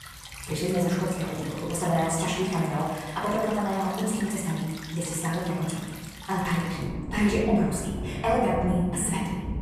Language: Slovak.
Prišli sme zo škótskeho Edinburgu postaveného z ťažkých kameňov a popreplataného úzkými cestami, kde ste stále v nejakom tieni. Ale Paríž. Paríž je obrovský, elegantný a svetlý.